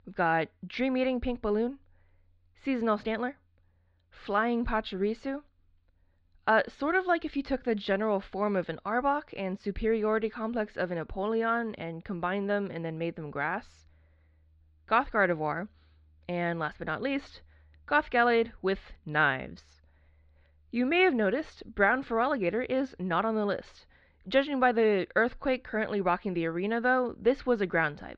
we've got Dream-Eating Pink Balloon, Seasonal Stantler, Flying Pachirisu, uh, sort of like if you took the general form of an Arbok and Superiority Complex of an Napoleon and combined them and then made them grass, Goth Gardevoir, and last but not least, Gothgalade with Knives. You may have noticed, brown Feraligator is not on the list. Judging by the earthquake currently rocking the arena though, this was a ground